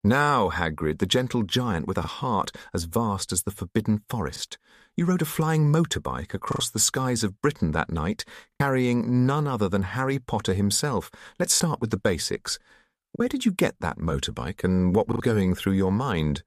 Now, Hagrid, the gentle giant with a heart as vast as the Forbidden Forest, you rode a flying motorbike across the skies of Britain that night, carrying none other than Harry Potter himself. Let's start with the basics. Where did you get that motorbike, and what was going through your mind